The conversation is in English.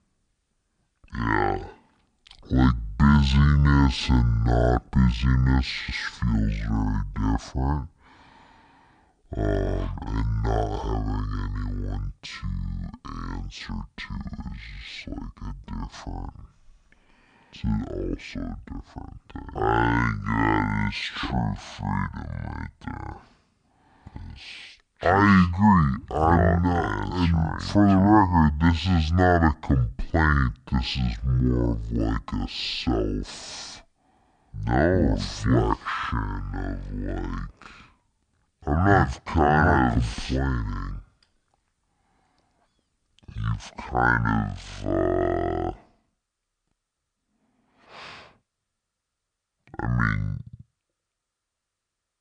Yeah, like busyness and not busyness just feels very different. Um, and not having anyone to answer to is just like a different, it's also a different thing. I think that is true freedom right there i agree not i'm not and for the to, record this is not a complaint this is more of like a self no, reflection of like i'm not I'm kind not of complaining you've kind of uh i mean